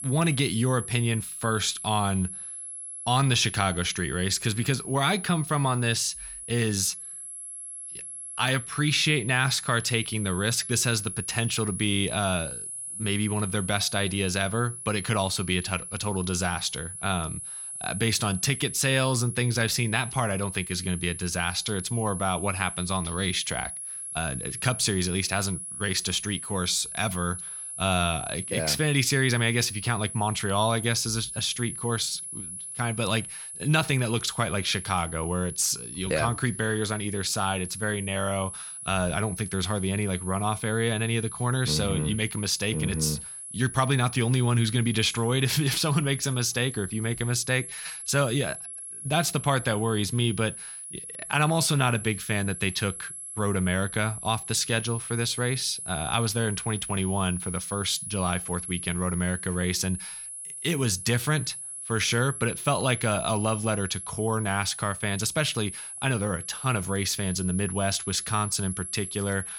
want to get your opinion first on On the Chicago street race, because because where I come from on this is, I appreciate NASCAR taking the risk. This has the potential to be uh, maybe one of their best ideas ever, but it could also be a a total disaster. Um, Based on ticket sales and things I've seen, that part I don't think is going to be a disaster. It's more about what happens on the racetrack. Uh, Cup Series at least hasn't raced a street course ever. Uh, Xfinity yeah. series. I mean, I guess if you count like Montreal, I guess is a, a street course kind of, but like nothing that looks quite like Chicago, where it's you know, yeah. concrete barriers on either side, it's very narrow. Uh, I don't think there's hardly any like runoff area in any of the corners. So mm-hmm. you make a mistake, mm-hmm. and it's you're probably not the only one who's going to be destroyed if, if someone makes a mistake or if you make a mistake. So yeah, that's the part that worries me, but and I'm also not a big fan that they took. Road America off the schedule for this race. Uh, I was there in 2021 for the first July 4th weekend Road America race, and it was different. For sure, but it felt like a, a love letter to core NASCAR fans, especially. I know there are a ton of race fans in the Midwest, Wisconsin in particular.